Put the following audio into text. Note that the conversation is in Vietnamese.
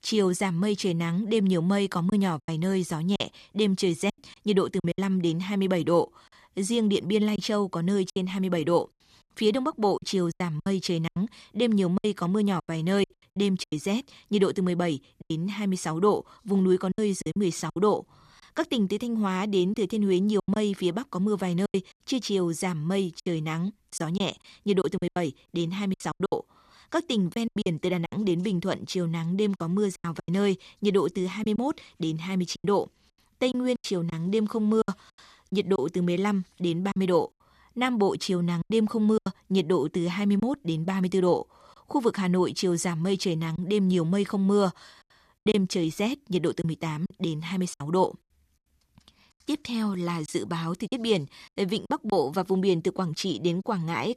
chiều giảm mây trời nắng, đêm nhiều mây có mưa nhỏ vài nơi, gió nhẹ, đêm trời rét, nhiệt độ từ 15 đến 27 độ riêng Điện Biên Lai Châu có nơi trên 27 độ. Phía Đông Bắc Bộ chiều giảm mây trời nắng, đêm nhiều mây có mưa nhỏ vài nơi, đêm trời rét, nhiệt độ từ 17 đến 26 độ, vùng núi có nơi dưới 16 độ. Các tỉnh từ Thanh Hóa đến Thừa Thiên Huế nhiều mây, phía Bắc có mưa vài nơi, chiều chiều giảm mây trời nắng, gió nhẹ, nhiệt độ từ 17 đến 26 độ. Các tỉnh ven biển từ Đà Nẵng đến Bình Thuận chiều nắng đêm có mưa rào vài nơi, nhiệt độ từ 21 đến 29 độ. Tây Nguyên chiều nắng đêm không mưa, nhiệt độ từ 15 đến 30 độ. Nam bộ chiều nắng đêm không mưa, nhiệt độ từ 21 đến 34 độ. Khu vực Hà Nội chiều giảm mây trời nắng, đêm nhiều mây không mưa. Đêm trời rét, nhiệt độ từ 18 đến 26 độ. Tiếp theo là dự báo thời tiết biển, vịnh Bắc Bộ và vùng biển từ Quảng Trị đến Quảng Ngãi